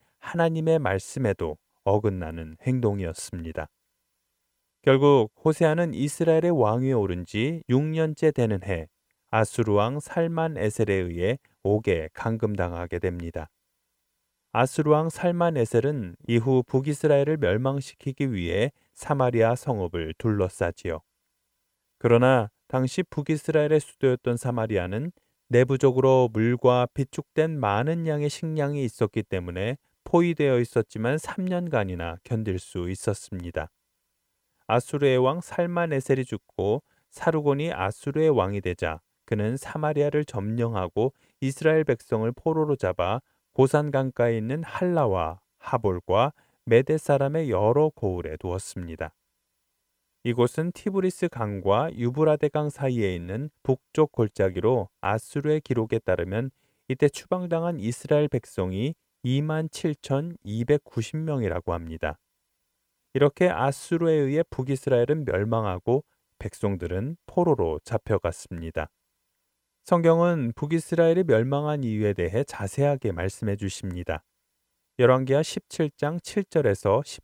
하나님의 말씀에도 어긋나는 행동이었습니다. 결국 호세아는 이스라엘의 왕위에 오른 지 6년째 되는 해 아수르 왕 살만 에셀에 의해 옥에 감금당하게 됩니다. 아수르 왕 살만 에셀은 이후 북이스라엘을 멸망시키기 위해 사마리아 성읍을 둘러싸지요. 그러나 당시 북이스라엘의 수도였던 사마리아는 내부적으로 물과 비축된 많은 양의 식량이 있었기 때문에 포위되어 있었지만 3년간이나 견딜 수 있었습니다. 아수르의 왕 살만 에셀이 죽고 사루곤이 아수르의 왕이 되자 그는 사마리아를 점령하고 이스라엘 백성을 포로로 잡아. 고산강가에 있는 할라와 하볼과 메데사람의 여러 고울에 두었습니다. 이곳은 티브리스 강과 유브라데강 사이에 있는 북쪽 골짜기로 아수르의 기록에 따르면 이때 추방당한 이스라엘 백성이 27,290명이라고 합니다. 이렇게 아수르에 의해 북이스라엘은 멸망하고 백성들은 포로로 잡혀갔습니다. 성경은 북이스라엘이 멸망한 이유에 대해 자세하게 말씀해 주십니다. 열왕기하 17장 7절에서